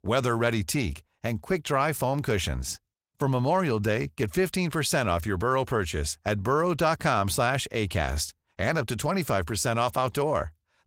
weather-ready teak, and quick-dry foam cushions. For Memorial Day, get 15% off your Burrow purchase at burrow.com acast and up to 25% off outdoor.